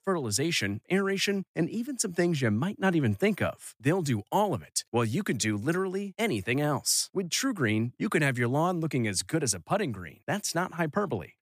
fertilization, aeration, and even some things you might not even think of. They'll do all of it, while well, you can do literally anything else. With True Green, you can have your lawn looking as good as a putting green. That's not hyperbole.